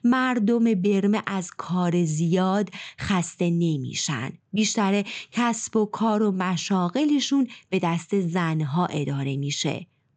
مردم برمه از کار زیاد خسته نمیشن بیشتر کسب و کار و مشاغلشون به دست زنها اداره میشه